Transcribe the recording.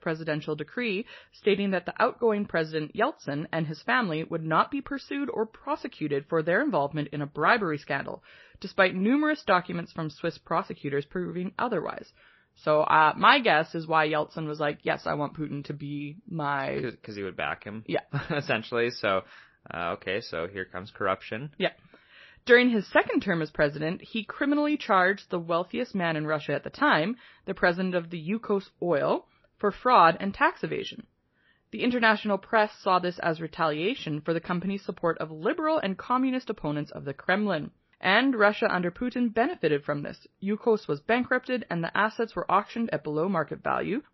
decree stating that the outgoing president Yeltsin and his family would not be pursued or prosecuted for their involvement in a bribery scandal, despite numerous documents from Swiss prosecutors proving otherwise. So, uh, my guess is why Yeltsin was like, Yes, I want Putin to be my. Because he would back him. Yeah, essentially. So, uh, okay, so here comes corruption. Yeah. During his second term as president, he criminally charged the wealthiest man in Russia at the time, the president of the Yukos Oil, for fraud and tax evasion. The international press saw this as retaliation for the company's support of liberal and communist opponents of the Kremlin. And Russia under Putin benefited from this. Yukos was bankrupted and the assets were auctioned at below market value,